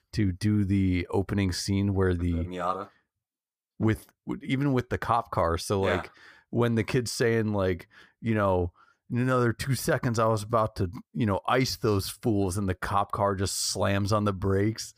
to do the opening scene where the, the Miata with even with the cop car. So like yeah. when the kids saying like you know. In another two seconds I was about to, you know, ice those fools and the cop car just slams on the brakes.